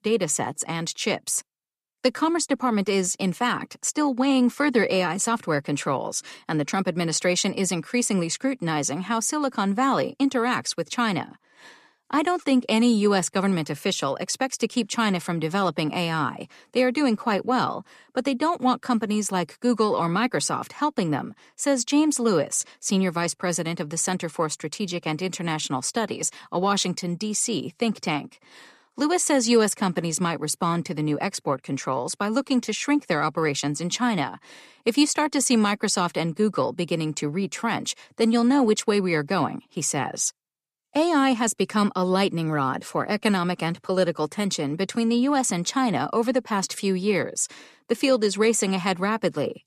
datasets, and chips. The Commerce Department is, in fact, still weighing further AI software controls, and the Trump administration is increasingly scrutinizing how Silicon Valley interacts with China. I don't think any U.S. government official expects to keep China from developing AI. They are doing quite well, but they don't want companies like Google or Microsoft helping them, says James Lewis, senior vice president of the Center for Strategic and International Studies, a Washington, D.C., think tank. Lewis says U.S. companies might respond to the new export controls by looking to shrink their operations in China. If you start to see Microsoft and Google beginning to retrench, then you'll know which way we are going, he says. AI has become a lightning rod for economic and political tension between the U.S. and China over the past few years. The field is racing ahead rapidly,